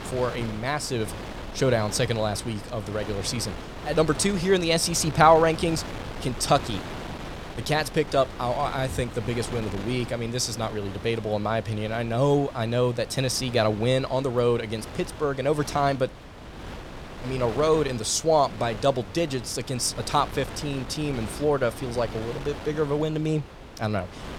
for a massive showdown second to last week of the regular season. At number two here in the SEC Power Rankings, Kentucky. The cats picked up, I think the biggest win of the week. I mean, this is not really debatable in my opinion. I know I know that Tennessee got a win on the road against Pittsburgh and overtime, but I mean, a road in the swamp by double digits against a top 15 team in Florida feels like a little bit bigger of a win to me. I don't know.